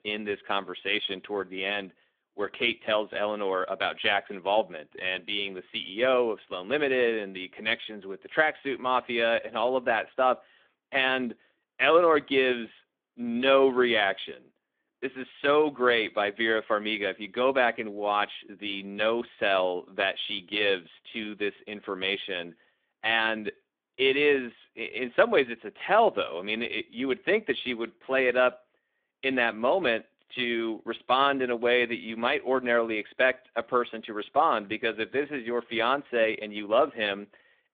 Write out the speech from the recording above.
in this conversation toward the end where kate tells eleanor about jack's involvement and being the ceo of sloan limited and the connections with the tracksuit mafia and all of that stuff and eleanor gives no reaction this is so great by vera farmiga if you go back and watch the no sell that she gives to this information and it is in some ways it's a tell though i mean it, you would think that she would play it up in that moment to respond in a way that you might ordinarily expect a person to respond because if this is your fiance and you love him